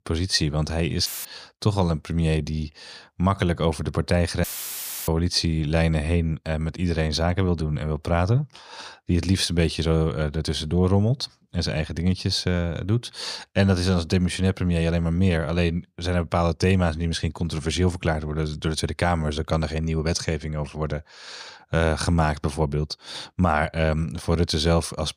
positie. Want hij is toch al een premier die makkelijk over de partijgrenzen coalitielijnen heen en met iedereen zaken wil doen en wil praten. Die het liefst een beetje zo uh, daartussen door rommelt. En zijn eigen dingetjes uh, doet. En dat is dan als demissionair premier alleen maar meer. Alleen zijn er bepaalde thema's die misschien controversieel verklaard worden door de Tweede Kamer. Dus dan kan er geen nieuwe wetgeving over worden uh, gemaakt bijvoorbeeld. Maar um, voor Rutte zelf als